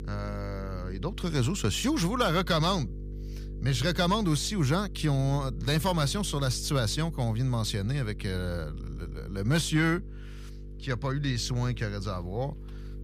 et d'autres réseaux sociaux, je vous la recommande. Mais je recommande aussi aux gens qui ont de l'information sur la situation qu'on vient de mentionner avec euh, le, le, le monsieur qui n'a pas eu les soins qu'il aurait dû avoir,